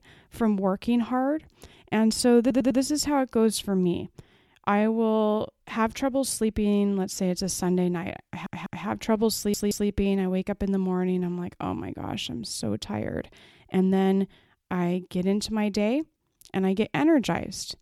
from working hard. And so, this is how it goes for me. I will have trouble sleeping. Let's say it's a Sunday night. I have trouble sleeping. I wake up in the morning. I'm like, oh my gosh, I'm so tired. And then I get into my day and I get energized.